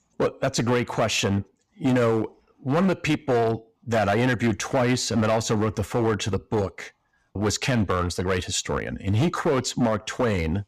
Well, that's a great question. You know, one of the people that I interviewed twice and that also wrote the forward to the book was Ken Burns, the great historian. And he quotes Mark Twain